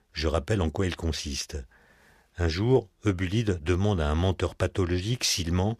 Je rappelle en quoi elles consiste. Un jour, Eubulide demande à un menteur pathologique s'il ment,